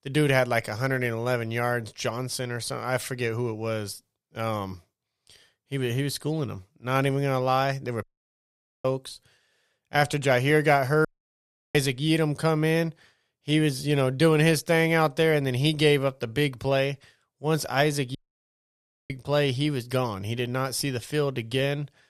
the dude had like 111 yards Johnson or something. I forget who it was. Um, he was, he was schooling him. Not even gonna lie, they were Stokes. After Jahir got hurt, Isaac Yedem come in. He was you know doing his thing out there, and then he gave up the big play. Once Isaac Yedham big play, he was gone. He did not see the field again.